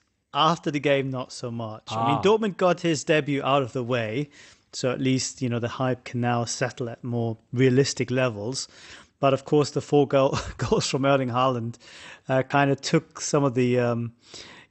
After the game, not so much. Ah. I mean, Dortmund got his debut out of the way, so at least you know the hype can now settle at more realistic levels. But of course, the four goal- goals from Erling Haaland uh, kind of took some of the, um,